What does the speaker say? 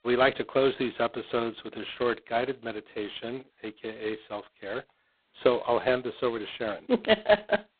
We like to close these episodes with a short guided meditation, AKA self care. So I'll hand this over to Sharon.